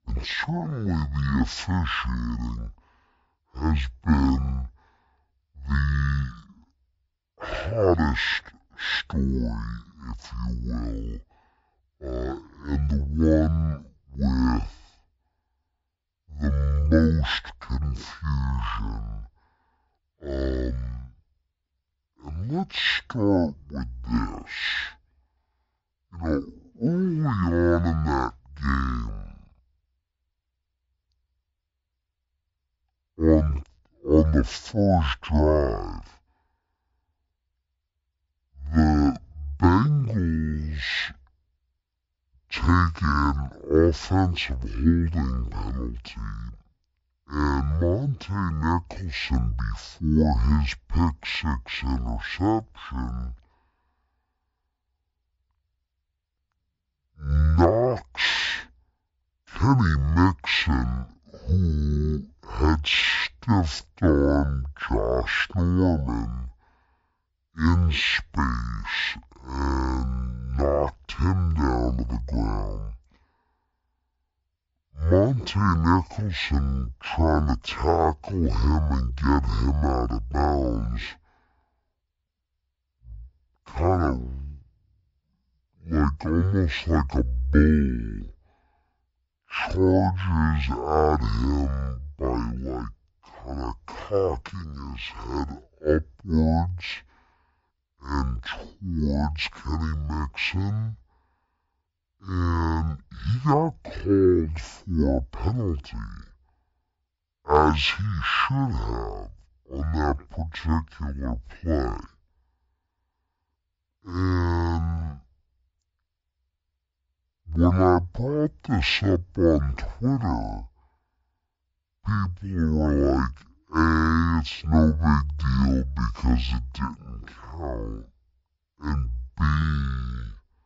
and certainly the officiating has been the hottest story, if you will, uh, and the one with the most confusion. Um, and let's start with this. You know, early on in that game, on. On the first drive, the Bengals take an offensive holding penalty, and Monte Nicholson, before his pick six interception, knocks Kenny Mixon, who had stiff armed Josh Norman in space and knocked him down to the ground. Monte Nicholson trying to tackle him and get him out of bounds, kind of like almost like a bull charges at him by like kind of cocking his head upwards and towards Kenny Mixon and he got called for a penalty as he should have on that particular play. And when I brought this up on Twitter, people were like A, it's no big deal because it didn't count and B